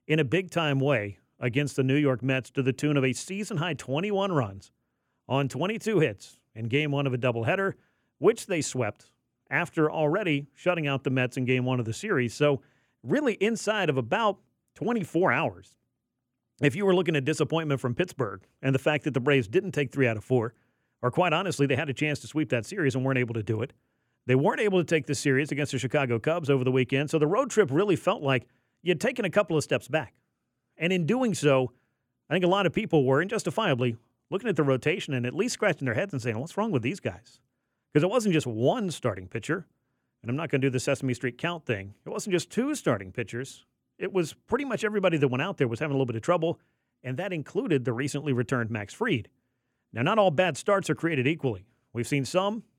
in a big time way against the New York Mets to the tune of a season high 21 runs on 22 hits in game one of a doubleheader, which they swept after already shutting out the Mets in game one of the series. So, really, inside of about 24 hours, if you were looking at disappointment from Pittsburgh and the fact that the Braves didn't take three out of four, or quite honestly they had a chance to sweep that series and weren't able to do it. They weren't able to take the series against the Chicago Cubs over the weekend, so the road trip really felt like you'd taken a couple of steps back. And in doing so, I think a lot of people were unjustifiably looking at the rotation and at least scratching their heads and saying, "What's wrong with these guys?" Because it wasn't just one starting pitcher, and I'm not going to do the sesame street count thing. It wasn't just two starting pitchers. It was pretty much everybody that went out there was having a little bit of trouble, and that included the recently returned Max Freed. Now, not all bad starts are created equally. We've seen some